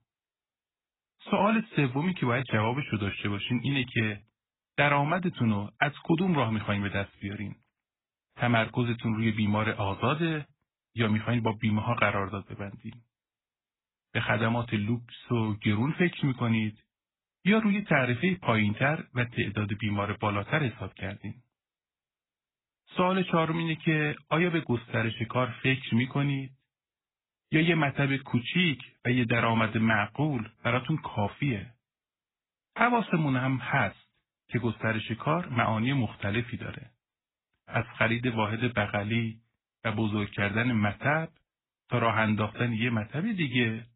سوال سومی که باید جوابش رو داشته باشین اینه که درآمدتون رو از کدوم راه می‌خواید به دست بیارین؟ تمرکزتون روی بیمار آزاده یا می‌خواید با بیمه ها قرارداد ببندین؟ به خدمات لوکس و گرون فکر میکنید؟ یا روی تعریفه تر و تعداد بیمار بالاتر حساب کردین؟ سال اینه که آیا به گسترش کار فکر می کنید؟ یا یه مطب کوچیک و یه درآمد معقول براتون کافیه؟ حواسمون هم هست که گسترش کار معانی مختلفی داره. از خرید واحد بغلی و بزرگ کردن مطب تا راه انداختن یه مطب دیگه